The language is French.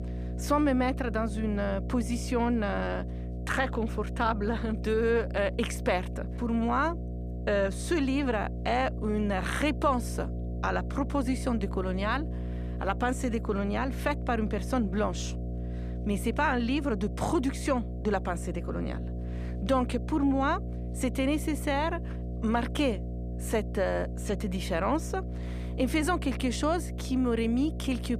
sans me mettre dans une position... Euh, Très confortable de euh, Pour moi, euh, ce livre est une réponse à la proposition décoloniale, à la pensée décoloniale faite par une personne blanche. Mais c'est pas un livre de production de la pensée décoloniale. Donc, pour moi, c'était nécessaire marquer. Cette, cette différence et faisant quelque chose qui m'aurait mis quelque